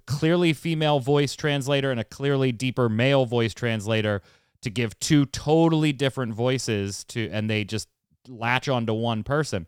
clearly female voice translator, and a clearly deeper male voice translator to give two totally different voices to, and they just latch onto one person.